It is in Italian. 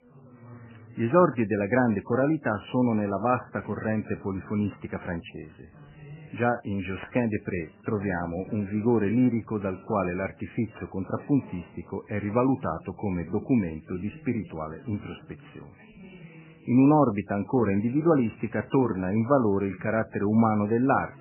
Gli esordi della grande coralità sono nella vasta corrente polifonistica francese. Già in Josquin des troviamo un vigore lirico dal quale l'artificio contrappuntistico è rivalutato come documento di spirituale introspezione. In un'orbita ancora individualistica torna in valore il carattere umano